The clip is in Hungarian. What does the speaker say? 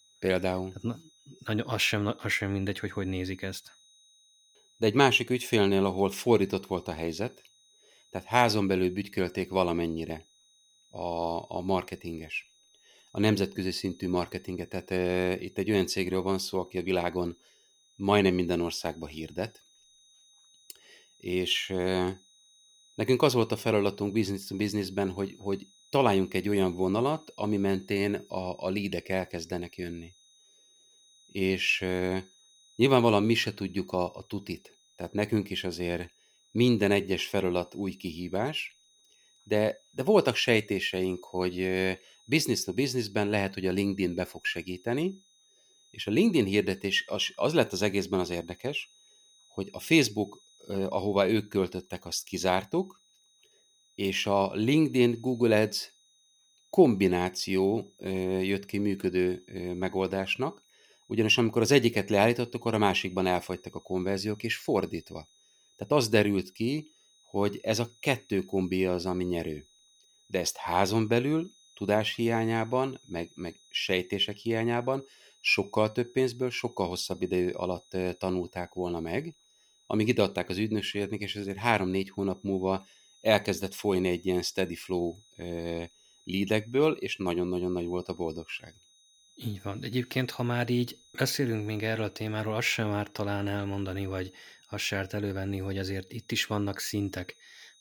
Például. Tehát na, az, sem, az sem mindegy, hogy hogy nézik ezt. De egy másik ügyfélnél, ahol fordított volt a helyzet, tehát házon belül ügykölték valamennyire a, a marketinges, a nemzetközi szintű marketinget. Tehát e, itt egy olyan cégről van szó, aki a világon majdnem minden országba hirdet. És e, nekünk az volt a feladatunk biznisz, bizniszben, hogy, hogy Találjunk egy olyan vonalat, ami mentén a, a lidek elkezdenek jönni. És e, nyilvánvalóan mi se tudjuk a, a tutit. Tehát nekünk is azért minden egyes feladat új kihívás. De, de voltak sejtéseink, hogy business to businessben lehet, hogy a LinkedIn be fog segíteni. És a LinkedIn hirdetés az, az lett az egészben az érdekes, hogy a Facebook, e, ahová ők költöttek, azt kizártuk és a LinkedIn Google Ads kombináció jött ki működő megoldásnak, ugyanis amikor az egyiket leállítottak, akkor a másikban elfagytak a konverziók, és fordítva. Tehát az derült ki, hogy ez a kettő kombi az, ami nyerő. De ezt házon belül, tudás hiányában, meg, meg sejtések hiányában sokkal több pénzből, sokkal hosszabb idő alatt tanulták volna meg, amíg ideadták az ügynökségetnek, és ezért három-négy hónap múlva elkezdett folyni egy ilyen steady flow lidekből, és nagyon-nagyon nagy volt a boldogság. Így van. De egyébként, ha már így beszélünk még erről a témáról, azt sem már talán elmondani, vagy azt sem árt elővenni, hogy azért itt is vannak szintek,